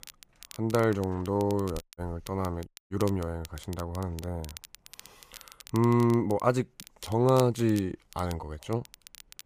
한달 정도 여행을 떠나면 유럽 여행을 가신다고 하는데, 음, 뭐, 아직 정하지 않은 거겠죠?